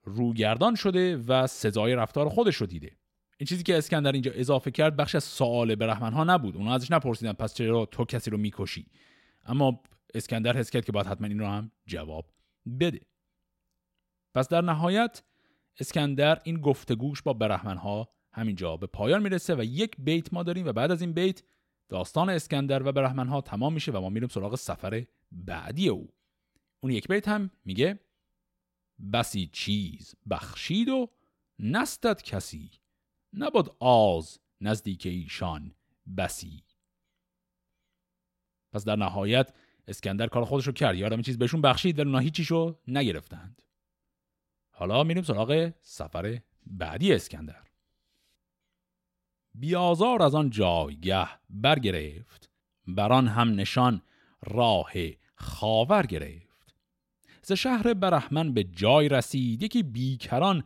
روگردان شده و سزای رفتار خودش رو دیده این چیزی که اسکندر اینجا اضافه کرد بخش از سوال برهمن ها نبود اونا ازش نپرسیدن پس چرا تو کسی رو میکشی اما اسکندر حس کرد که باید حتما این رو هم جواب بده پس در نهایت اسکندر این گفتگوش با برهمن ها همینجا به پایان میرسه و یک بیت ما داریم و بعد از این بیت داستان اسکندر و برحمن ها تمام میشه و ما میریم سراغ سفر بعدی او اون یک بیت هم میگه بسی چیز بخشید و نستد کسی نبود آز نزدیک ایشان بسی پس در نهایت اسکندر کار خودش رو کرد یادم چیز بهشون بخشید ولی اونا هیچیش رو نگرفتند حالا میریم سراغ سفر بعدی اسکندر بیازار از آن جایگه برگرفت بران هم نشان راه خاور گرفت ز شهر برحمن به جای رسید یکی بیکران